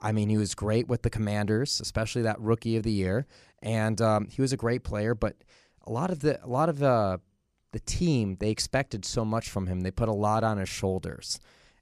I mean, he was great with the Commanders, especially that rookie of the year, and um, he was a great player. But a lot of the a lot of the, the team they expected so much from him. They put a lot on his shoulders,